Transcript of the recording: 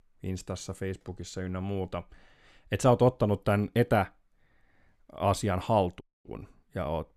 Instassa, Facebookissa ynnä muuta, että sä oot ottanut tämän etäasian haltuun, ja oot